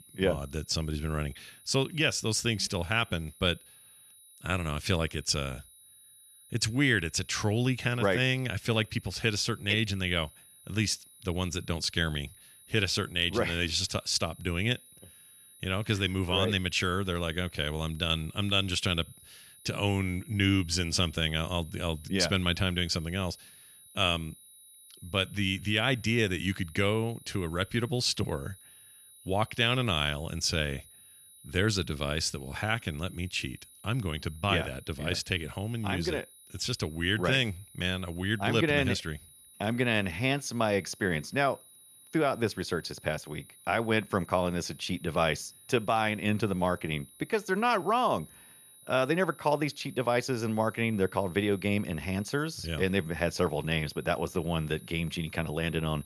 yeah. mod that somebody's been running. So, yes, those things still happen. But I don't know. I feel like it's a, it's weird. It's a trolley kind of right. thing. I feel like people hit a certain age and they go, at least the ones that don't scare me hit a certain age right. and then they just t- stop doing it, you know, because they move on, right. they mature. They're like, okay, well, I'm done. I'm done just trying to, to own noobs and something, I'll, I'll spend yeah. my time doing something else. Um, but the, the idea that you could go to a reputable store, walk down an aisle, and say, There's a device that will hack and let me cheat. I'm going to buy yeah, that device, yeah. take it home, and use gonna, it. It's just a weird right. thing, man. A weird I'm blip gonna in en- history. I'm going to enhance my experience. Now, throughout this research this past week, I went from calling this a cheat device to buying into the marketing because they're not wrong. Uh, they never call these cheat devices in marketing they're called video game enhancers yeah. and they've had several names but that was the one that game genie kind of landed on